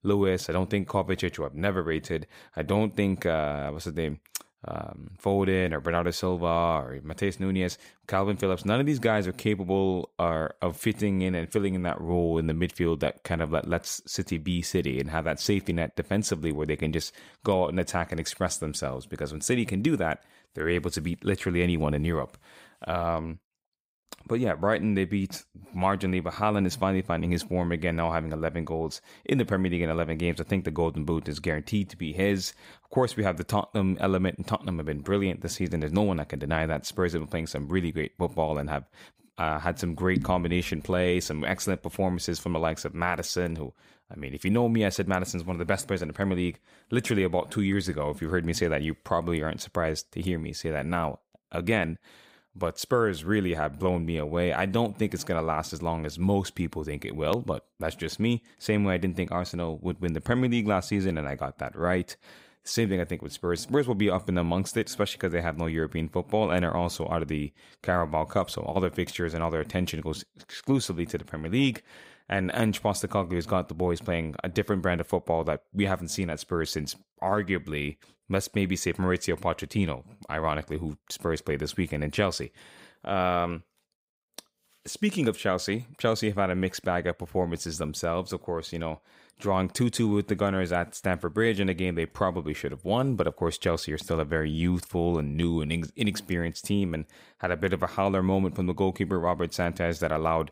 Lewis, I don't think Kovacic who I've never rated. I don't think uh what's his name? Um, Foden or Bernardo Silva or Mateus Nunez, Calvin Phillips, none of these guys are capable uh, of fitting in and filling in that role in the midfield that kind of let lets City be City and have that safety net defensively where they can just go out and attack and express themselves because when City can do that, they're able to beat literally anyone in Europe. Um, but yeah, Brighton they beat marginally, but Haaland is finally finding his form again, now having 11 goals in the Premier League in 11 games. I think the Golden Boot is guaranteed to be his. Of course, we have the Tottenham element, and Tottenham have been brilliant this season. There's no one that can deny that. Spurs have been playing some really great football and have uh, had some great combination play, some excellent performances from the likes of Madison, who, I mean, if you know me, I said Madison's one of the best players in the Premier League literally about two years ago. If you heard me say that, you probably aren't surprised to hear me say that now again but Spurs really have blown me away. I don't think it's going to last as long as most people think it will, but that's just me. Same way I didn't think Arsenal would win the Premier League last season and I got that right. Same thing, I think, with Spurs. Spurs will be up and amongst it, especially because they have no European football and are also out of the Carabao Cup. So all their fixtures and all their attention goes exclusively to the Premier League. And Ange Postacoglio has got the boys playing a different brand of football that we haven't seen at Spurs since, arguably, let's maybe save Maurizio Pochettino, ironically, who Spurs played this weekend in Chelsea. Um, Speaking of Chelsea, Chelsea have had a mixed bag of performances themselves. Of course, you know, drawing 2-2 with the Gunners at Stamford Bridge in a game they probably should have won. But of course, Chelsea are still a very youthful and new and inex- inexperienced team and had a bit of a holler moment from the goalkeeper, Robert Sanchez, that allowed